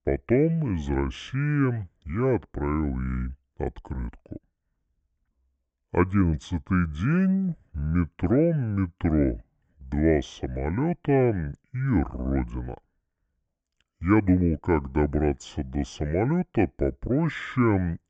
Потом из России я отправил ей открытку. Одиннадцатый день. Метро, метро, два самолета и родина. Я думал, как добраться до самолета попроще,